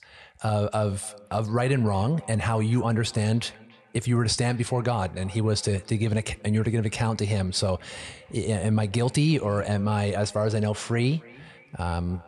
of, of of right and wrong, and how you understand if you were to stand before God and He was to, to give an and you were to give an account to Him. So, am I guilty or am I, as far as I know, free? Um,